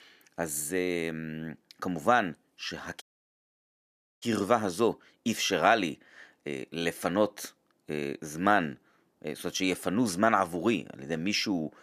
אז כמובן שהקרבה הזו אפשרה לי אה, לפנות אה, זמן, אה, זאת אומרת שיפנו זמן עבורי על ידי מישהו